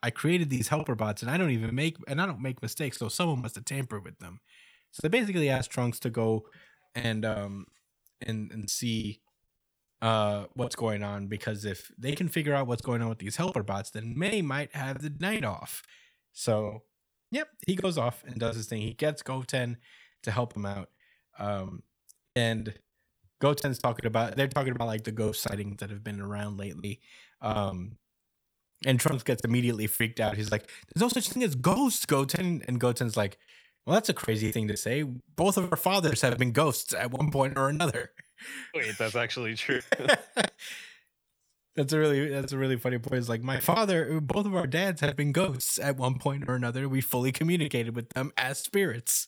i created these helper bots and i don't even make and i don't make mistakes so someone must have tampered with them so they basically asked trunks to go and um and and see uh what's going on because if they can figure out what's going on with these helper bots then May might have the night off so yep he goes off and does his thing he gets Goten to help him out um and Goten's talking about they're talking about like the ghost sightings that have been around lately um and Trunks gets immediately freaked out he's like there's no such thing as ghosts Goten and Goten's like well that's a crazy thing to say both of our fathers have been ghosts at one point or another Wait, that's actually true. that's a really, that's a really funny point. It's like my father, both of our dads have been ghosts at one point or another. We fully communicated with them as spirits.